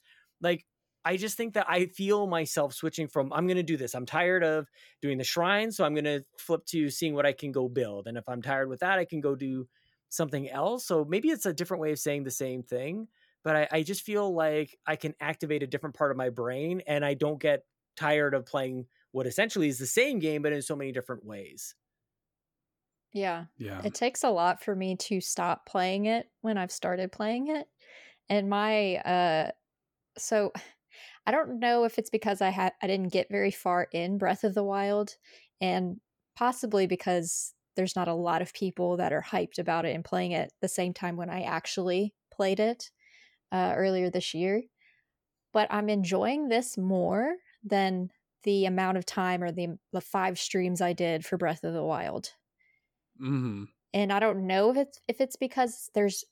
like i just think that i feel myself switching from i'm going to do this i'm tired of doing the shrine so i'm going to flip to seeing what i can go build and if i'm tired with that i can go do something else so maybe it's a different way of saying the same thing but I, I just feel like i can activate a different part of my brain and i don't get tired of playing what essentially is the same game but in so many different ways yeah yeah it takes a lot for me to stop playing it when i've started playing it and my uh so I don't know if it's because I had I didn't get very far in Breath of the Wild and possibly because there's not a lot of people that are hyped about it and playing it the same time when I actually played it uh, earlier this year but I'm enjoying this more than the amount of time or the the five streams I did for Breath of the Wild. Mm-hmm. And I don't know if it's if it's because there's